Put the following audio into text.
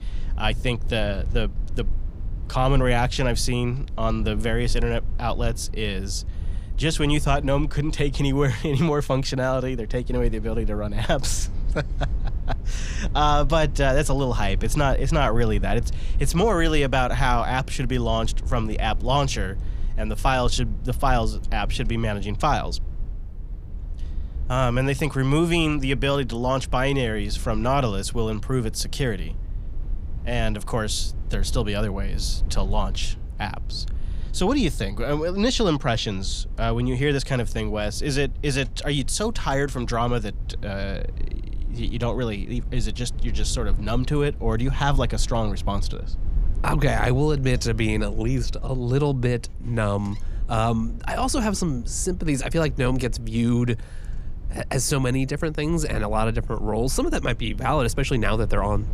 I think the the, the Common reaction I've seen on the various internet outlets is just when you thought GNOME couldn't take anywhere any more functionality, they're taking away the ability to run apps. uh, but uh, that's a little hype. It's not. It's not really that. It's it's more really about how apps should be launched from the app launcher, and the files should the files app should be managing files. Um, and they think removing the ability to launch binaries from Nautilus will improve its security. And of course, there will still be other ways to launch apps. So, what do you think? Initial impressions uh, when you hear this kind of thing, Wes? Is it? Is it? Are you so tired from drama that uh, you don't really? Is it just you're just sort of numb to it, or do you have like a strong response to this? Okay, I will admit to being at least a little bit numb. Um, I also have some sympathies. I feel like Gnome gets viewed has so many different things and a lot of different roles. Some of that might be valid, especially now that they're on